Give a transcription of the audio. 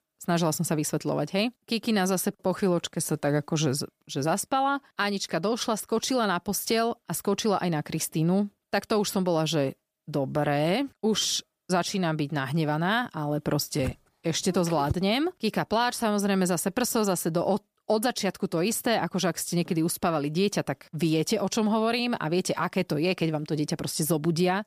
Snažila som sa vysvetľovať, hej. Kiki na zase po chvíľočke sa tak akože že zaspala. Anička došla, skočila na postel a skočila aj na Kristínu tak to už som bola, že dobré. Už začínam byť nahnevaná, ale proste ešte to zvládnem. Kika pláč, samozrejme zase prso, zase do, ot- od začiatku to isté, ako ak ste niekedy uspávali dieťa, tak viete, o čom hovorím a viete, aké to je, keď vám to dieťa proste zobudia